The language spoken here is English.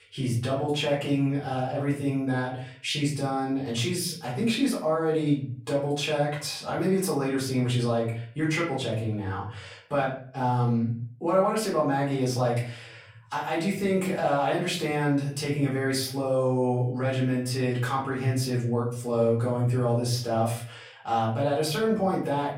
he's double checking uh, everything that she's done. And she's, I think she's already double checked. Maybe it's a later scene where she's like, you're triple checking now. But um, what I want to say about Maggie is like, I do think uh, I understand taking a very slow, regimented, comprehensive workflow going through all this stuff. Uh, but at a certain point, that